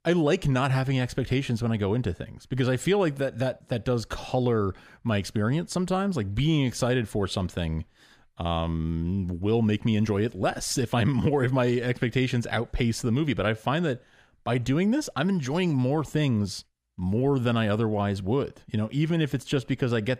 I like not having expectations when I go into things because I feel like that that that does color my experience sometimes. Like being excited for something um will make me enjoy it less if I'm more of my expectations outpace the movie but I find that by doing this I'm enjoying more things more than I otherwise would you know even if it's just because I get